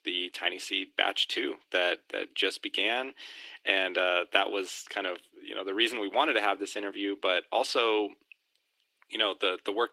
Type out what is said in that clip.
the Tiny Seed Batch Two that that just began, and uh, that was kind of you know the reason we wanted to have this interview, but also. You know the, the work